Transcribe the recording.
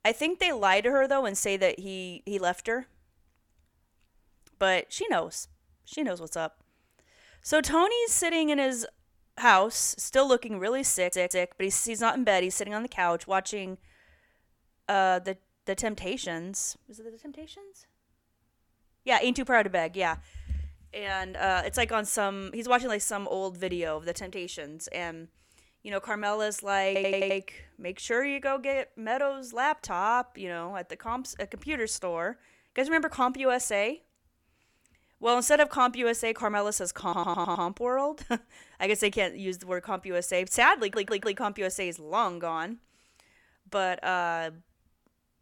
I think they lie to her though and say that he he left her, but she knows she knows what's up. So Tony's sitting in his house, still looking really sick, but he's he's not in bed. He's sitting on the couch watching uh, the, the Temptations, is it the Temptations? Yeah, Ain't Too Proud to Beg, yeah, and, uh, it's like on some, he's watching, like, some old video of the Temptations, and, you know, Carmela's like, make sure you go get Meadow's laptop, you know, at the comps, a computer store, you guys remember CompUSA? Well, instead of CompUSA, Carmela says Comp World. I guess they can't use the word CompUSA, sadly, CompUSA is long gone, but, uh,